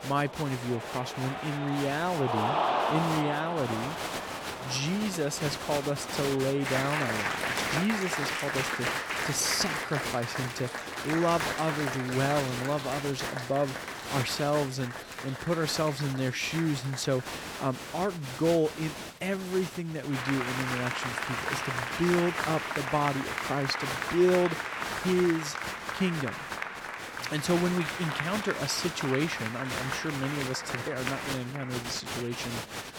my point of view across? When in reality, in reality, Jesus has called us to lay down our lives. Jesus has called us to to sacrifice and to love others well and love others above ourselves and and put ourselves in their shoes. And so, um, our goal in Everything that we do in interactions with people is to build up the body of Christ, to build his kingdom. And so when we encounter a situation, I'm, I'm sure many of us today are not going to encounter the situation